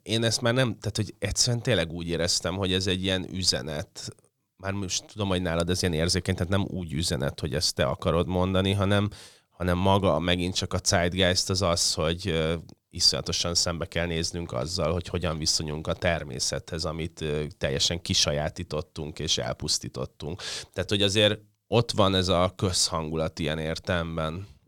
én ezt már nem... Tehát, hogy egyszerűen tényleg úgy éreztem, hogy ez egy ilyen üzenet. Már most tudom, hogy nálad ez ilyen érzékeny, tehát nem úgy üzenet, hogy ezt te akarod mondani, hanem hanem maga megint csak a zeitgeist az az, hogy iszonyatosan szembe kell néznünk azzal, hogy hogyan viszonyunk a természethez, amit teljesen kisajátítottunk és elpusztítottunk. Tehát, hogy azért ott van ez a közhangulat ilyen értelemben